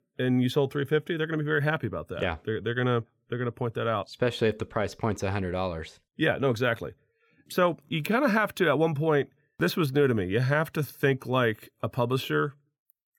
and you sold three fifty, they're going to be very happy about that. Yeah. They're they're gonna they're gonna point that out. Especially if the price points a hundred dollars. Yeah. No. Exactly. So you kinda have to at one point this was new to me. You have to think like a publisher,